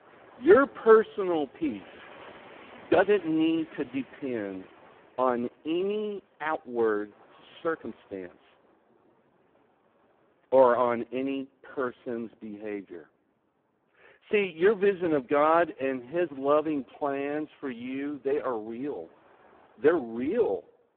Your personal peace doesn't need to depend on any outward circumstance or on any person's behavior. See, your vision of God and His loving plans for you, they are real. They're real,